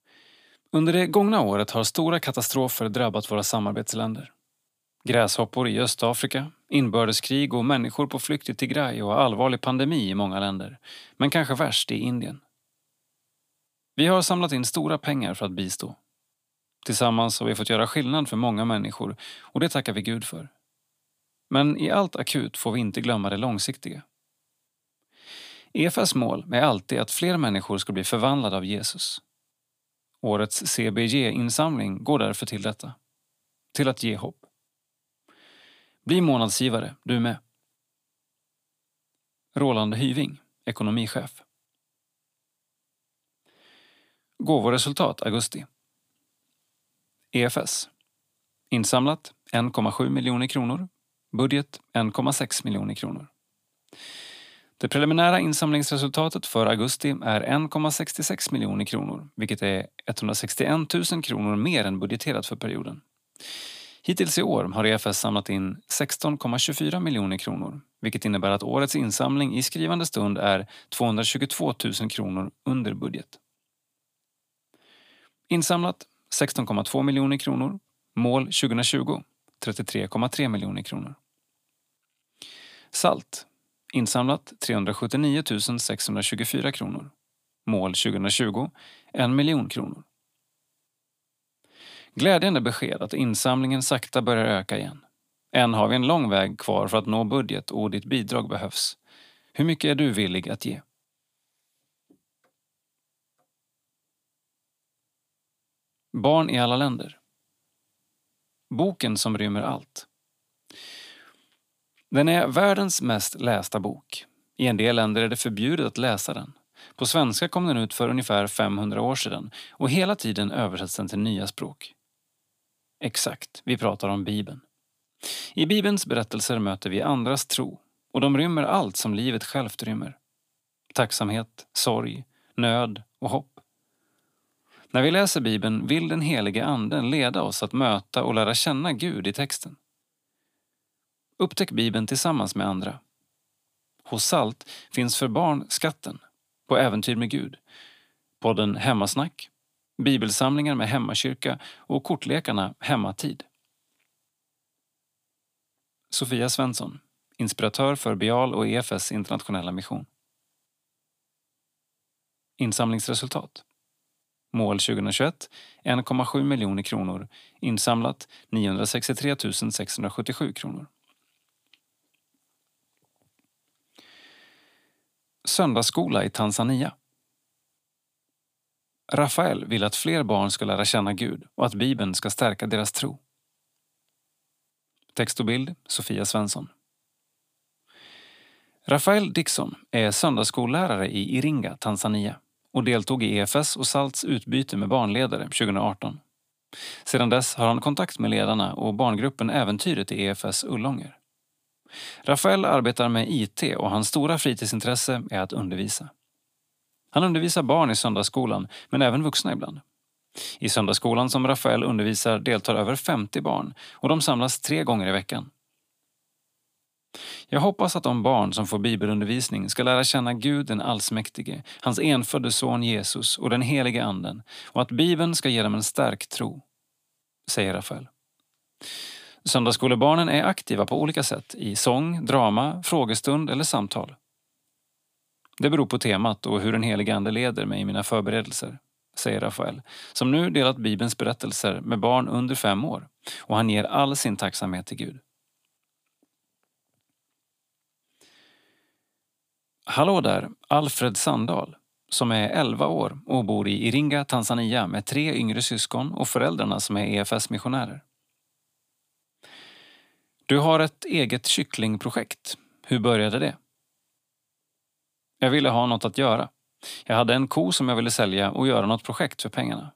Under det gångna året har stora katastrofer drabbat våra samarbetsländer. Gräshoppor i Östafrika, inbördeskrig och människor på flykt i Tigray och allvarlig pandemi i många länder, men kanske värst i Indien. Vi har samlat in stora pengar för att bistå. Tillsammans har vi fått göra skillnad för många människor och det tackar vi Gud för. Men i allt akut får vi inte glömma det långsiktiga. EFS mål är alltid att fler människor ska bli förvandlade av Jesus. Årets CBG-insamling går därför till detta. Till att ge hopp. Bli månadsgivare, du med! Roland Hyving, ekonomichef. Gå vår resultat, augusti. EFS. Insamlat 1,7 miljoner kronor. Budget 1,6 miljoner kronor. Det preliminära insamlingsresultatet för augusti är 1,66 miljoner kronor, vilket är 161 000 kronor mer än budgeterat för perioden. Hittills i år har EFS samlat in 16,24 miljoner kronor, vilket innebär att årets insamling i skrivande stund är 222 000 kronor under budget. Insamlat 16,2 miljoner kronor, mål 2020 33,3 miljoner kronor. Salt Insamlat 379 624 kronor. Mål 2020 1 miljon kronor. Glädjande besked att insamlingen sakta börjar öka igen. Än har vi en lång väg kvar för att nå budget och ditt bidrag behövs. Hur mycket är du villig att ge? Barn i alla länder. Boken som rymmer allt. Den är världens mest lästa bok. I en del länder är det förbjudet att läsa den. På svenska kom den ut för ungefär 500 år sedan och hela tiden översätts den till nya språk. Exakt, vi pratar om Bibeln. I Bibelns berättelser möter vi andras tro och de rymmer allt som livet självt rymmer. Tacksamhet, sorg, nöd och hopp. När vi läser Bibeln vill den helige Anden leda oss att möta och lära känna Gud i texten. Upptäck Bibeln tillsammans med andra. Hos Salt finns För barn Skatten, På äventyr med Gud, den Hemmasnack, Bibelsamlingar med hemmakyrka och kortlekarna Hemmatid. Sofia Svensson, inspiratör för Bial och EFS Internationella mission. Insamlingsresultat Mål 2021 1,7 miljoner kronor, insamlat 963 677 kronor. Söndagsskola i Tanzania. Rafael vill att fler barn ska lära känna Gud och att Bibeln ska stärka deras tro. Text och bild, Sofia Svensson. Rafael Dickson är söndagsskollärare i Iringa, Tanzania och deltog i EFS och Salts utbyte med barnledare 2018. Sedan dess har han kontakt med ledarna och barngruppen Äventyret i EFS Ullånger. Rafael arbetar med it, och hans stora fritidsintresse är att undervisa. Han undervisar barn i söndagsskolan, men även vuxna ibland. I söndagsskolan som Rafael undervisar deltar över 50 barn och de samlas tre gånger i veckan. Jag hoppas att de barn som får bibelundervisning ska lära känna Gud den allsmäktige, hans enfödde son Jesus och den helige anden och att bibeln ska ge dem en stark tro, säger Rafael. Söndagsskolebarnen är aktiva på olika sätt i sång, drama, frågestund eller samtal. Det beror på temat och hur den helige leder mig i mina förberedelser, säger Rafael, som nu delat Bibelns berättelser med barn under fem år och han ger all sin tacksamhet till Gud. Hallå där, Alfred Sandahl, som är elva år och bor i Iringa, Tanzania med tre yngre syskon och föräldrarna som är EFS-missionärer. Du har ett eget kycklingprojekt. Hur började det? Jag ville ha något att göra. Jag hade en ko som jag ville sälja och göra något projekt för pengarna.